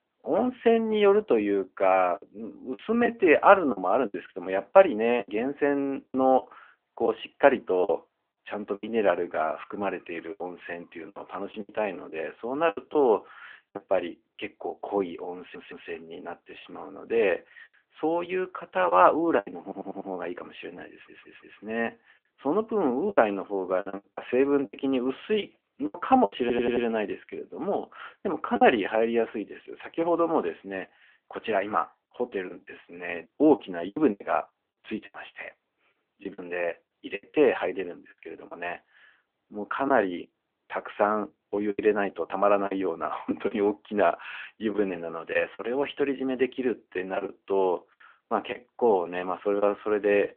温泉によるというか薄めてあるのもあるんですけどもやっぱりね源泉のこうしっかりとちゃんとミネラルが含まれている温泉っていうのを楽しみたいのでそうなるとやっぱり結構濃い温泉になってしまうのでそういう方はウーライの方がいいいかもしれないですねその分ウーライの方がなんか成分的に薄いのかもしれないですけれどもでもかなり入りやすいです先ほどもですねこちら今ホテルですね大きな湯船がついてまして自分で入れて入れるんですけれどもね。もうかなりたくさんお湯を入れないとたまらないような本当に大きな湯船なのでそれを独り占めできるってなるとまあ結構ねまあそれはそれで